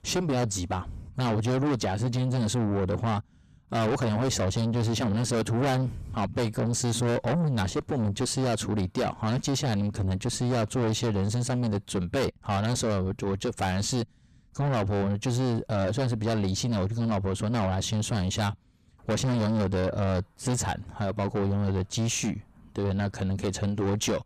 先不要急吧。那我觉得，如果假设今天真的是我的话，呃，我可能会首先就是像我那时候突然啊被公司说、哦，我们哪些部门就是要处理掉，好，那接下来你们可能就是要做一些人生上面的准备。好，那时候我就反而是。跟我老婆，就是呃，算是比较理性的。我就跟我老婆说，那我来先算一下，我现在拥有的呃资产，还有包括我拥有的积蓄，对不对？那可能可以撑多久